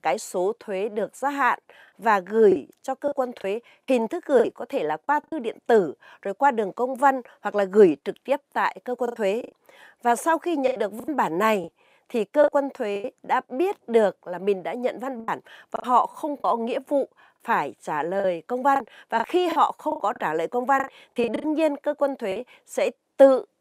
cái số thuế được gia hạn và gửi cho cơ quan thuế hình thức gửi có thể là qua thư điện tử rồi qua đường công văn hoặc là gửi trực tiếp tại cơ quan thuế và sau khi nhận được văn bản này thì cơ quan thuế đã biết được là mình đã nhận văn bản và họ không có nghĩa vụ phải trả lời công văn và khi họ không có trả lời công văn thì đương nhiên cơ quan thuế sẽ tự